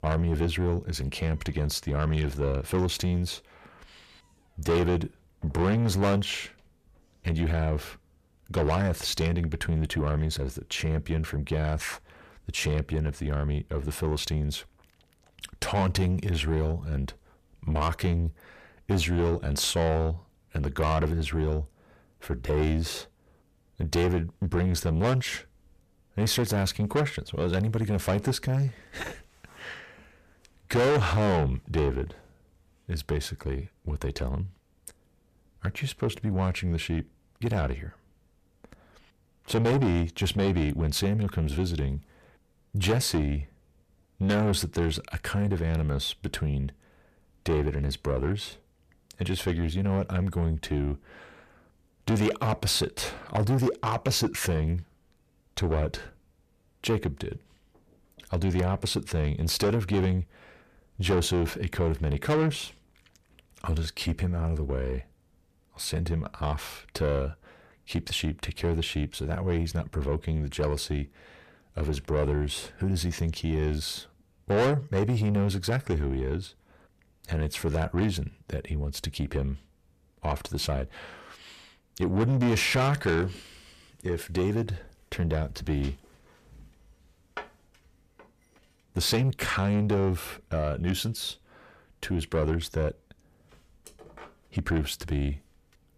army of Israel is encamped against the army of the Philistines. David brings lunch, and you have Goliath standing between the two armies as the champion from Gath, the champion of the army of the Philistines, taunting Israel and mocking Israel and Saul and the God of Israel for days. And David brings them lunch. And he starts asking questions. Well, is anybody going to fight this guy? Go home, David, is basically what they tell him. Aren't you supposed to be watching the sheep? Get out of here. So maybe, just maybe, when Samuel comes visiting, Jesse knows that there's a kind of animus between David and his brothers and just figures, you know what? I'm going to do the opposite, I'll do the opposite thing. To what Jacob did. I'll do the opposite thing. Instead of giving Joseph a coat of many colors, I'll just keep him out of the way. I'll send him off to keep the sheep, take care of the sheep, so that way he's not provoking the jealousy of his brothers. Who does he think he is? Or maybe he knows exactly who he is, and it's for that reason that he wants to keep him off to the side. It wouldn't be a shocker if David. Turned out to be the same kind of uh, nuisance to his brothers that he proves to be